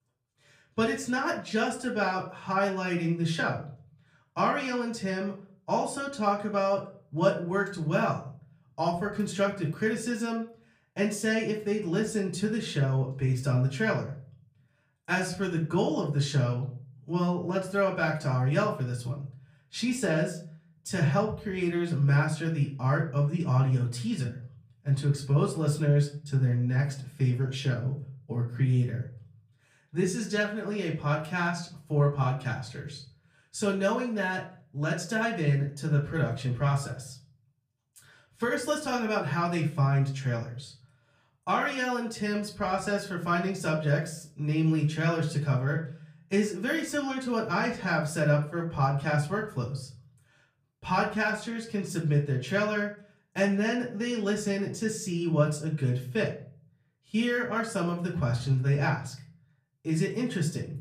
But it's not just about highlighting the show. Ariel and Tim also talk about what worked well, offer constructive criticism, and say if they'd listen to the show based on the trailer. As for the goal of the show, well, let's throw it back to Ariel for this one. She says, to help creators master the art of the audio teaser and to expose listeners to their next favorite show or creator. This is definitely a podcast for podcasters. So knowing that, let's dive in to the production process. First, let's talk about how they find trailers. Ariel and Tim's process for finding subjects, namely trailers to cover, is very similar to what I have set up for podcast workflows. Podcasters can submit their trailer and then they listen to see what's a good fit. Here are some of the questions they ask Is it interesting?